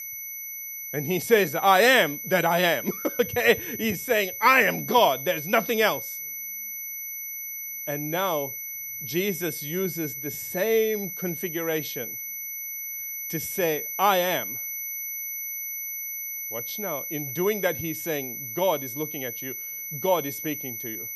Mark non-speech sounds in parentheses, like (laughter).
And he says I am that I am. (laughs) okay? He's saying I am God. There's nothing else. And now Jesus uses the same configuration. To say, I am. Watch now. In doing that, he's saying, God is looking at you, God is speaking to you.